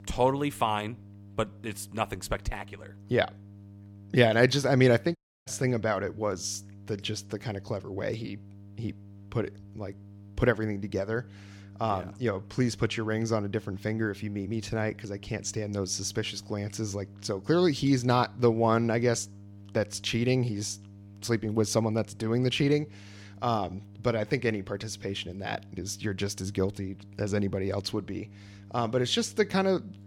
totally fine but it's nothing spectacular yeah yeah and i just i mean i think best thing about it was the just the kind of clever way he he put it like put everything together um, yeah. you know, please put your rings on a different finger if you meet me tonight, because I can't stand those suspicious glances. Like so clearly he's not the one, I guess, that's cheating. He's sleeping with someone that's doing the cheating. Um, but I think any participation in that is you're just as guilty as anybody else would be. Um, but it's just the kind of,